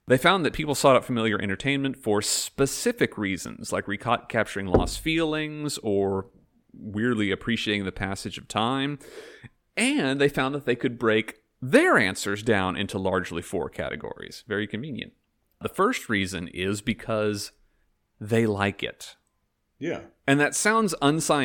They found that people sought out familiar entertainment for specific reasons, like recapturing re-ca- lost feelings or weirdly appreciating the passage of time. And they found that they could break their answers down into largely four categories. Very convenient. The first reason is because they like it. Yeah. And that sounds